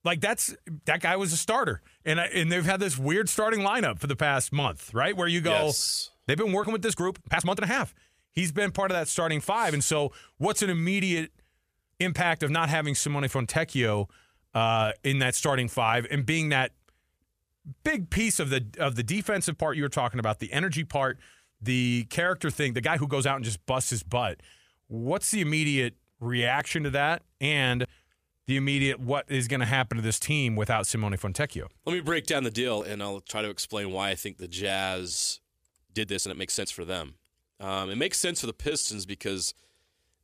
like that's that guy was a starter and I, and they've had this weird starting lineup for the past month right where you go yes. they've been working with this group the past month and a half he's been part of that starting five and so what's an immediate impact of not having Simone Fontecchio. Uh, in that starting five, and being that big piece of the of the defensive part you were talking about, the energy part, the character thing, the guy who goes out and just busts his butt. What's the immediate reaction to that, and the immediate what is going to happen to this team without Simone Fontecchio? Let me break down the deal, and I'll try to explain why I think the Jazz did this, and it makes sense for them. Um, it makes sense for the Pistons because